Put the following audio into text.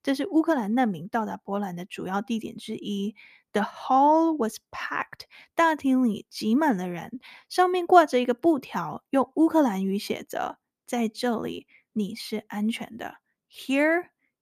这是乌克兰难民到达波兰的主要地点之一。The hall was packed，大厅里挤满了人。上面挂着一个布条，用乌克兰语写着：“在这里你是安全的。”Here